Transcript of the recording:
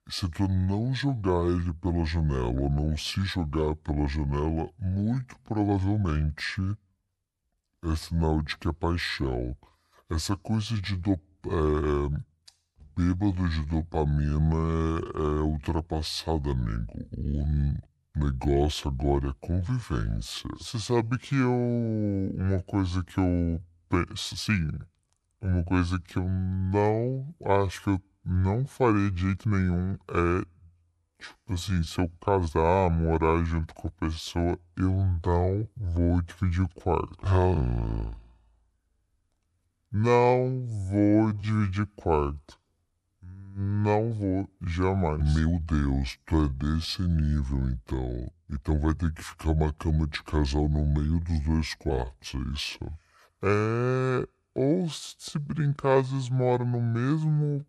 E se tu não jogar ele pela janela, ou não se jogar pela janela, muito provavelmente é sinal de que é paixão. Essa coisa de. Do... É... O bêbado de dopamina é, é ultrapassada, amigo. O negócio agora é convivência. Você sabe que eu. Uma coisa que eu penso, assim. Uma coisa que eu não acho que eu não faria de jeito nenhum é, tipo assim, se eu casar, morar junto com a pessoa, eu não vou dividir quarto. Ah. Não vou dividir quarto. Não vou, jamais. Meu Deus, tu é desse nível, então. Então vai ter que ficar uma cama de casal no meio dos dois quartos, é isso? É. Ou se brincar, às vezes mora no mesmo